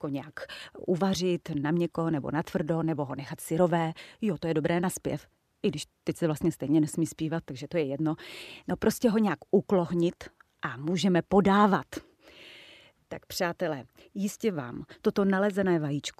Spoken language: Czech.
nějak uvařit, na měko nebo na tvrdo, nebo ho nechat syrové. Jo, to je dobré na i když teď se vlastně stejně nesmí zpívat, takže to je jedno. No prostě ho nějak uklohnit a můžeme podávat. Tak přátelé, jistě vám, toto nalezené